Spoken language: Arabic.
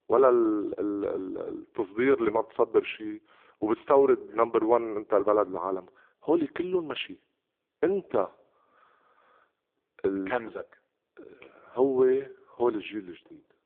ولا التصدير اللي ما بتصدر شيء وبستورد نمبر 1 انت البلد العالم هولي كلهم مشي انت كنزك هو هول الجيل الجديد